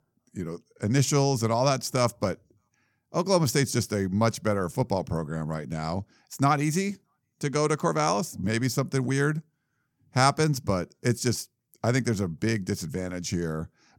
you know, initials and all that stuff, but. Oklahoma State's just a much better football program right now. It's not easy to go to Corvallis. Maybe something weird happens, but it's just, I think there's a big disadvantage here.